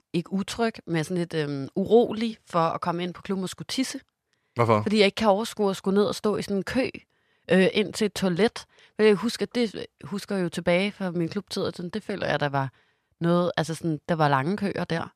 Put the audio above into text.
Ikke utryg, men sådan lidt øhm, urolig for at komme ind på klubben og skulle tisse, Hvorfor? Fordi jeg ikke kan overskue at skulle ned og stå i sådan en kø øh, ind til et toilet. Men jeg husker, det husker jo tilbage fra min klubtid, at det føler jeg, der var noget, altså sådan, der var lange køer der.